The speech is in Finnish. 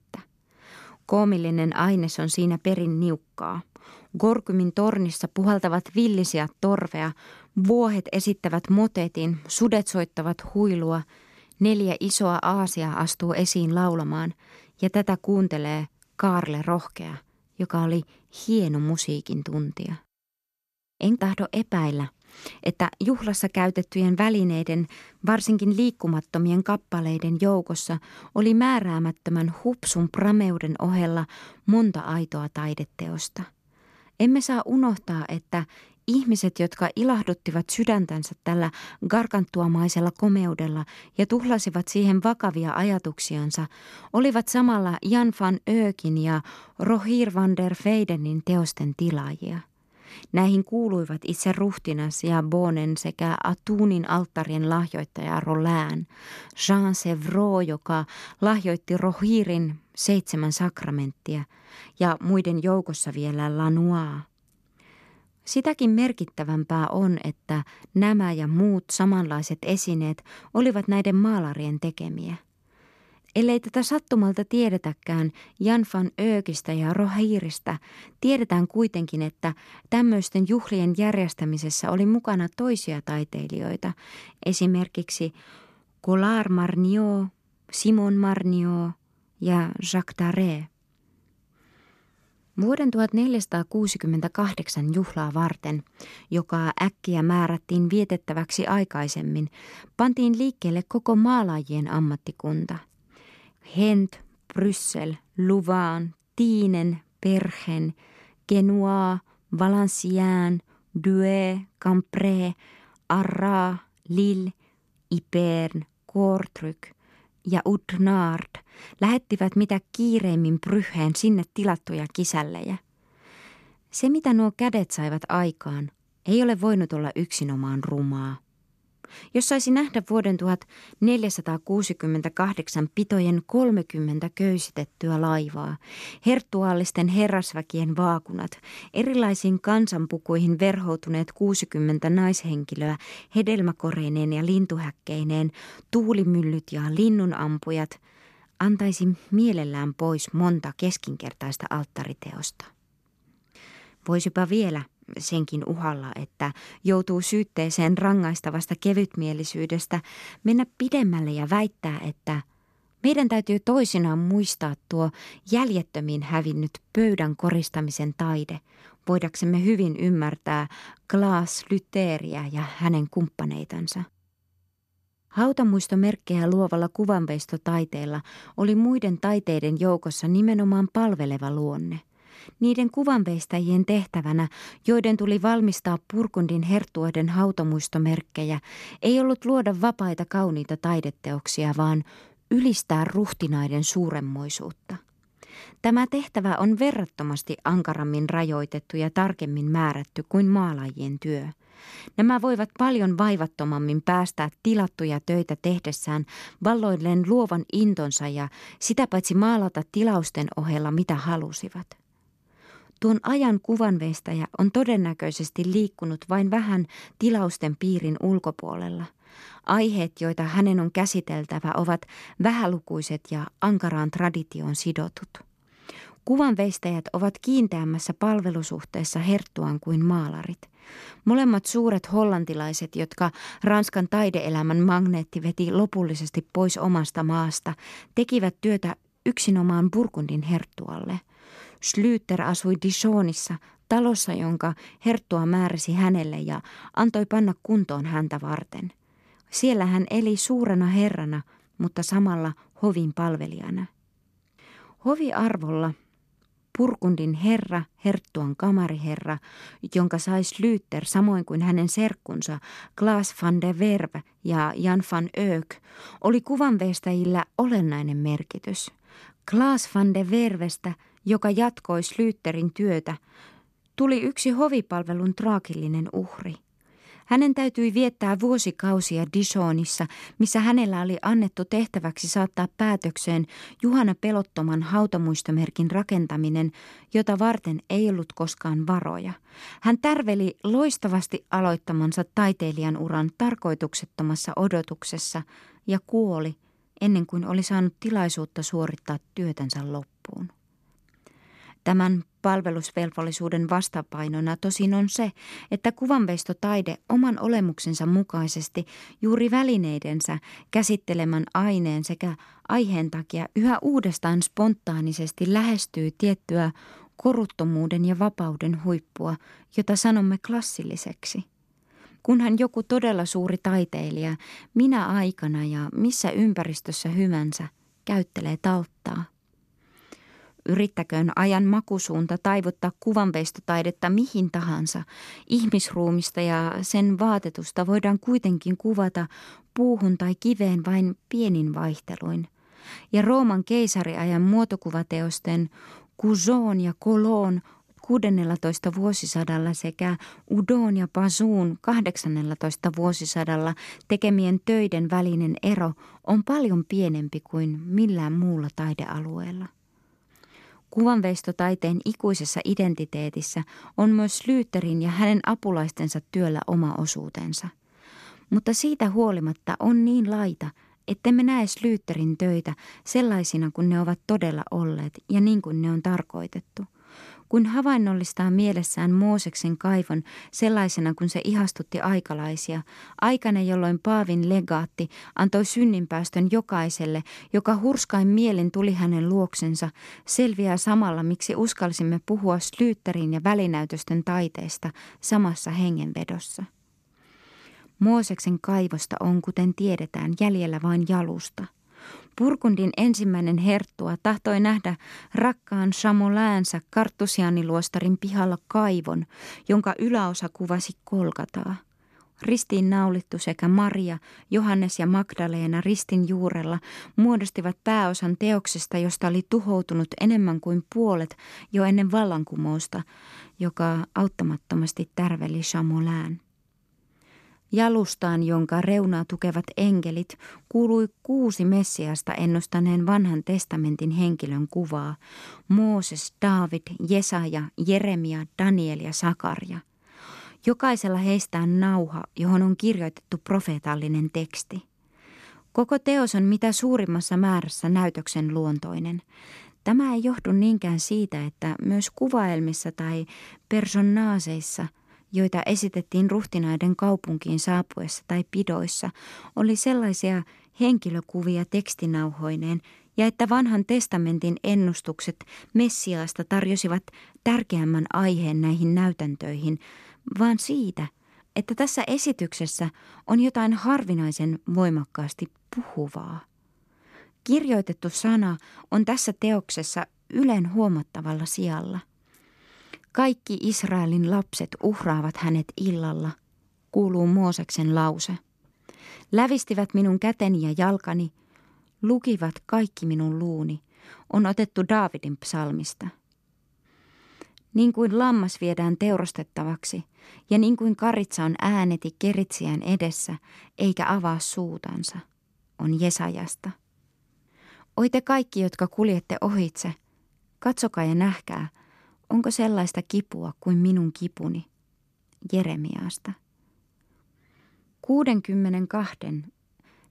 Koomillinen aines on siinä perin niukkaa. Gorkymin tornissa puhaltavat villisiä torvea, vuohet esittävät motetin, sudet soittavat huilua, neljä isoa aasiaa astuu esiin laulamaan ja tätä kuuntelee Kaarle Rohkea joka oli hieno musiikin tuntia. En tahdo epäillä, että juhlassa käytettyjen välineiden, varsinkin liikkumattomien kappaleiden joukossa, oli määräämättömän hupsun prameuden ohella monta aitoa taideteosta. Emme saa unohtaa, että Ihmiset, jotka ilahduttivat sydäntänsä tällä garkanttuomaisella komeudella ja tuhlasivat siihen vakavia ajatuksiansa, olivat samalla Jan van Öökin ja Rohir van der Feidenin teosten tilaajia. Näihin kuuluivat itse Ruhtinas ja Bonen sekä Atunin alttarien lahjoittaja Rolään, Jean Sevro, joka lahjoitti Rohirin seitsemän sakramenttia ja muiden joukossa vielä lanua. Sitäkin merkittävämpää on, että nämä ja muut samanlaiset esineet olivat näiden maalarien tekemiä. Ellei tätä sattumalta tiedetäkään Jan van Öökistä ja Rohairista, tiedetään kuitenkin, että tämmöisten juhlien järjestämisessä oli mukana toisia taiteilijoita, esimerkiksi Kolar Marniot, Simon Marnio ja Jacques Daret. Vuoden 1468 juhlaa varten, joka äkkiä määrättiin vietettäväksi aikaisemmin, pantiin liikkeelle koko maalajien ammattikunta. Hent, Bryssel, Luvaan, Tiinen, Perhen, Genoa, Valenciään, Due, Campré, Arra, Lille, Ipern, Kortryk ja Udnard lähettivät mitä kiireimmin pryheen sinne tilattuja kisällejä. Se, mitä nuo kädet saivat aikaan, ei ole voinut olla yksinomaan rumaa. Jos saisi nähdä vuoden 1468 pitojen 30 köysitettyä laivaa, hertuaalisten herrasväkien vaakunat, erilaisiin kansanpukuihin verhoutuneet 60 naishenkilöä, hedelmäkoreineen ja lintuhäkkeineen, tuulimyllyt ja linnunampujat, antaisin mielellään pois monta keskinkertaista alttariteosta. Voisipa vielä senkin uhalla, että joutuu syytteeseen rangaistavasta kevytmielisyydestä mennä pidemmälle ja väittää, että meidän täytyy toisinaan muistaa tuo jäljettömiin hävinnyt pöydän koristamisen taide, voidaksemme hyvin ymmärtää Klaas Lyteeriä ja hänen kumppaneitansa. Hautamuistomerkkejä luovalla kuvanveistotaiteella oli muiden taiteiden joukossa nimenomaan palveleva luonne – niiden kuvanveistäjien tehtävänä, joiden tuli valmistaa Purkundin hertuoiden hautomuistomerkkejä, ei ollut luoda vapaita kauniita taideteoksia, vaan ylistää ruhtinaiden suuremmoisuutta. Tämä tehtävä on verrattomasti ankarammin rajoitettu ja tarkemmin määrätty kuin maalajien työ. Nämä voivat paljon vaivattomammin päästää tilattuja töitä tehdessään valloilleen luovan intonsa ja sitä paitsi maalata tilausten ohella mitä halusivat. Tuon ajan kuvanveistäjä on todennäköisesti liikkunut vain vähän tilausten piirin ulkopuolella. Aiheet, joita hänen on käsiteltävä, ovat vähälukuiset ja ankaraan traditioon sidotut. Kuvanveistäjät ovat kiinteämmässä palvelusuhteessa herttuaan kuin maalarit. Molemmat suuret hollantilaiset, jotka Ranskan taideelämän magneetti veti lopullisesti pois omasta maasta, tekivät työtä yksinomaan Burgundin herttualle. Slytter asui dissonissa talossa, jonka hertua määräsi hänelle ja antoi panna kuntoon häntä varten. Siellä hän eli suurena herrana, mutta samalla hovin palvelijana. Hovi arvolla Purkundin herra, Herttuan kamariherra, jonka sai Slytter samoin kuin hänen serkkunsa, Klaas van de Verve ja Jan van Öök, oli kuvanveistäjillä olennainen merkitys. Klaas van de Vervestä joka jatkoi Slyytterin työtä, tuli yksi hovipalvelun traagillinen uhri. Hänen täytyi viettää vuosikausia Dishonissa, missä hänellä oli annettu tehtäväksi saattaa päätökseen Juhana Pelottoman hautamuistomerkin rakentaminen, jota varten ei ollut koskaan varoja. Hän tärveli loistavasti aloittamansa taiteilijan uran tarkoituksettomassa odotuksessa ja kuoli ennen kuin oli saanut tilaisuutta suorittaa työtänsä loppuun. Tämän palvelusvelvollisuuden vastapainona tosin on se, että kuvanveistotaide oman olemuksensa mukaisesti, juuri välineidensä käsittelemän aineen sekä aiheen takia yhä uudestaan spontaanisesti lähestyy tiettyä koruttomuuden ja vapauden huippua, jota sanomme klassilliseksi. Kunhan joku todella suuri taiteilija minä aikana ja missä ympäristössä hyvänsä käyttelee tauttaa yrittäköön ajan makusuunta taivuttaa kuvanveistotaidetta mihin tahansa. Ihmisruumista ja sen vaatetusta voidaan kuitenkin kuvata puuhun tai kiveen vain pienin vaihteluin. Ja Rooman keisariajan muotokuvateosten Kuzon ja Koloon 16. vuosisadalla sekä Udon ja Pasuun 18. vuosisadalla tekemien töiden välinen ero on paljon pienempi kuin millään muulla taidealueella. Kuvanveistotaiteen ikuisessa identiteetissä on myös Lyytterin ja hänen apulaistensa työllä oma osuutensa. Mutta siitä huolimatta on niin laita, että me näe Lyytterin töitä sellaisina kuin ne ovat todella olleet ja niin kuin ne on tarkoitettu kun havainnollistaa mielessään Mooseksen kaivon sellaisena, kun se ihastutti aikalaisia, aikana jolloin Paavin legaatti antoi synninpäästön jokaiselle, joka hurskain mielin tuli hänen luoksensa, selviää samalla, miksi uskalsimme puhua slyytterin ja välinäytösten taiteesta samassa hengenvedossa. Mooseksen kaivosta on, kuten tiedetään, jäljellä vain jalusta. Purkundin ensimmäinen herttua tahtoi nähdä rakkaan samoläänsä kartusianiluostarin pihalla kaivon, jonka yläosa kuvasi kolkataa. Ristiin naulittu sekä Maria, Johannes ja Magdalena ristin juurella muodostivat pääosan teoksesta, josta oli tuhoutunut enemmän kuin puolet jo ennen vallankumousta, joka auttamattomasti tärveli Samolään jalustaan, jonka reunaa tukevat enkelit, kuului kuusi Messiasta ennustaneen vanhan testamentin henkilön kuvaa. Mooses, David Jesaja, Jeremia, Daniel ja Sakarja. Jokaisella heistä on nauha, johon on kirjoitettu profeetallinen teksti. Koko teos on mitä suurimmassa määrässä näytöksen luontoinen. Tämä ei johdu niinkään siitä, että myös kuvaelmissa tai personaaseissa – joita esitettiin ruhtinaiden kaupunkiin saapuessa tai pidoissa oli sellaisia henkilökuvia tekstinauhoineen ja että vanhan testamentin ennustukset messiaasta tarjosivat tärkeämmän aiheen näihin näytäntöihin vaan siitä että tässä esityksessä on jotain harvinaisen voimakkaasti puhuvaa kirjoitettu sana on tässä teoksessa ylen huomattavalla sijalla kaikki Israelin lapset uhraavat hänet illalla, kuuluu Mooseksen lause. Lävistivät minun käteni ja jalkani, lukivat kaikki minun luuni, on otettu Daavidin psalmista. Niin kuin lammas viedään teurostettavaksi ja niin kuin karitsa on ääneti keritsijän edessä eikä avaa suutansa, on Jesajasta. Oite kaikki, jotka kuljette ohitse, katsokaa ja nähkää, Onko sellaista kipua kuin minun kipuni? Jeremiaasta. 62